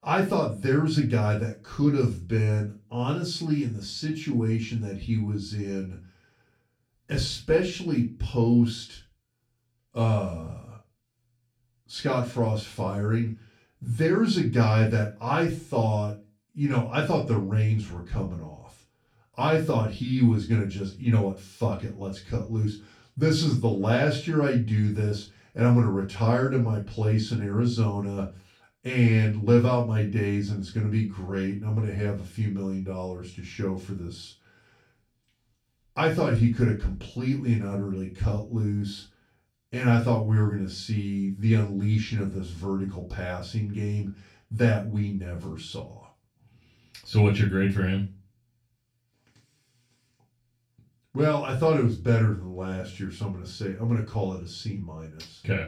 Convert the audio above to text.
I thought there's a guy that could have been honestly in the situation that he was in especially post uh Scott Frost firing, there's a guy that I thought you know, I thought the reins were coming off. I thought he was going to just, you know what, fuck it. Let's cut loose. This is the last year I do this, and I'm going to retire to my place in Arizona and live out my days, and it's going to be great. And I'm going to have a few million dollars to show for this. I thought he could have completely and utterly cut loose, and I thought we were going to see the unleashing of this vertical passing game that we never saw. So, what's your grade for him? Well, I thought it was better than last year, so I'm going to say I'm going to call it a C minus. Okay.